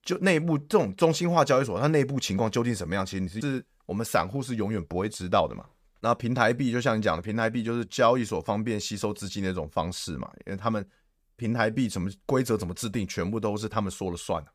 就内部这种中心化交易所，它内部情况究竟什么样？其实你是我们散户是永远不会知道的嘛。那平台币就像你讲的，平台币就是交易所方便吸收资金的一种方式嘛，因为他们平台币什么规则怎么制定，全部都是他们说了算的